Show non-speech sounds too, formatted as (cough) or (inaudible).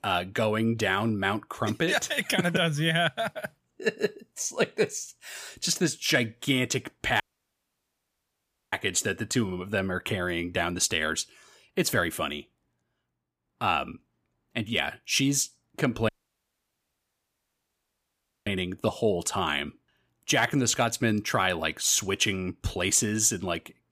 uh going down Mount Crumpet. (laughs) it kind of does, yeah. (laughs) (laughs) it's like this just this gigantic package that the two of them are carrying down the stairs it's very funny um, and yeah she's complaining the whole time jack and the scotsman try like switching places and like